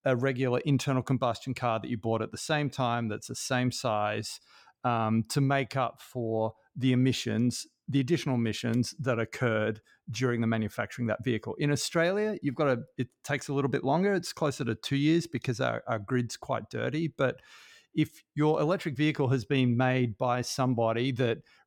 a regular internal combustion car that you bought at the same time that's the same size um, to make up for the emissions the additional emissions that occurred during the manufacturing of that vehicle in australia you've got to it takes a little bit longer it's closer to two years because our, our grid's quite dirty but if your electric vehicle has been made by somebody that